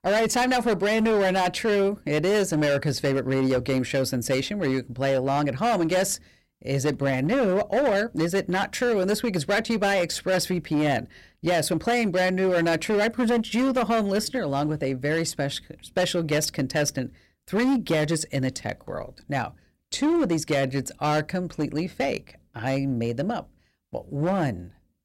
all right it's time now for brand new or not true it is america's favorite radio game show sensation where you can play along at home and guess is it brand new or is it not true and this week is brought to you by expressvpn yes when playing brand new or not true i present you the home listener along with a very special guest contestant three gadgets in the tech world now Two of these gadgets are completely fake. I made them up, but one